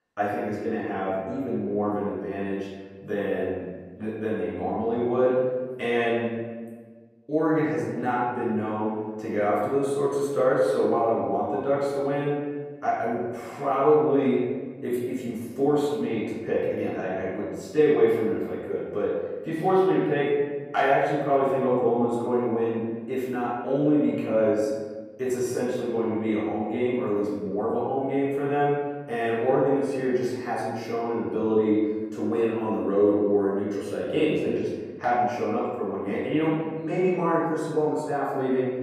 I think is going to have even more of an advantage than than they normally would, and Oregon has not been known to get off to those sorts of starts. So while I want the Ducks to win, I, I would probably, if, if you forced me to pick again, I, I would stay away from it if I could. But if you forced me to pick, I'd actually probably think Oklahoma is going to win, if not only because it's essentially going to be a home game, or at least more of a home game for them. And Oregon this year just hasn't shown an ability to win on the road or in neutral site games. They just haven't shown up for one yet. And, you know, maybe Mario Cristobal and the staff leaving,